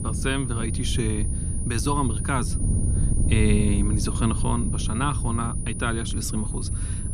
וראיתי שבאזור המרכז, אם אני זוכר נכון, בשנה האחרונה הייתה עלייה של 20%. אחוז.